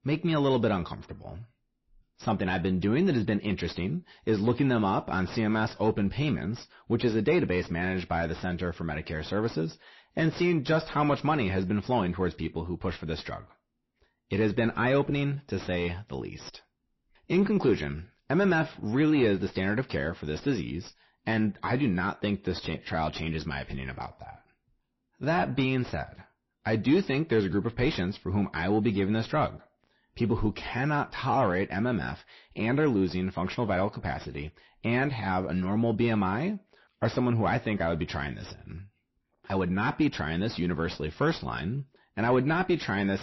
make me a little bit uncomfortable. Something I've been doing that has been interesting is looking them up on CMS Open Payments, which is a database managed by the Center for Medicare Services, and seeing just how much money has been flowing towards people who push for this drug. It has been eye opening to say the least. In conclusion, MMF really is the standard of care for this disease, and I do not think this cha- trial changes my opinion about that. That being said, I do think there's a group of patients for whom I will be given this drug people who cannot tolerate mmf and are losing functional vital capacity and have a normal bmi are someone who i think i would be trying this in i would not be trying this universally first line and i would not be trying